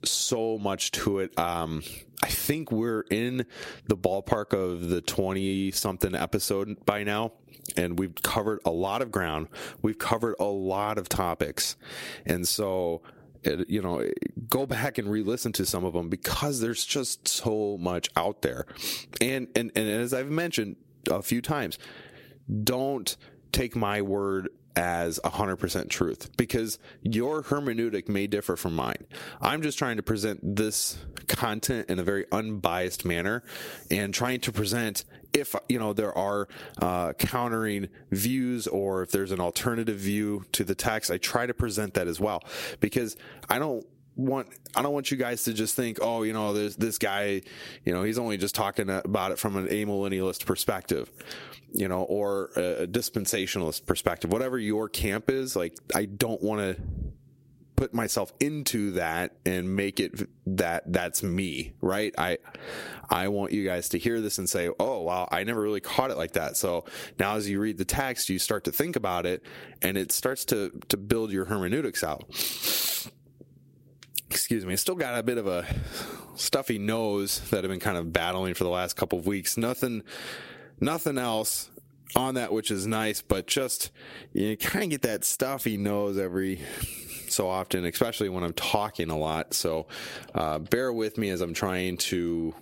so much to it. Um, I think we're in the ballpark of the twenty-something episode by now, and we've covered a lot of ground. We've covered a lot of topics, and so, it, you know, go back and re-listen to some of them because there's just so much out there. And and and as I've mentioned a few times, don't take my word as a hundred percent truth because your hermeneutic may differ from mine i'm just trying to present this content in a very unbiased manner and trying to present if you know there are uh, countering views or if there's an alternative view to the text i try to present that as well because i don't want i don't want you guys to just think oh you know there's, this guy you know he's only just talking about it from an amillennialist perspective you know or a dispensationalist perspective whatever your camp is like i don't want to put myself into that and make it that that's me right i i want you guys to hear this and say oh wow i never really caught it like that so now as you read the text you start to think about it and it starts to to build your hermeneutics out excuse me I still got a bit of a stuffy nose that i've been kind of battling for the last couple of weeks nothing Nothing else on that, which is nice, but just you, know, you kind of get that stuffy nose every so often, especially when I'm talking a lot. So uh, bear with me as I'm trying to you